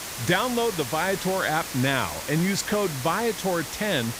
Download the Viator app now and use code Viator10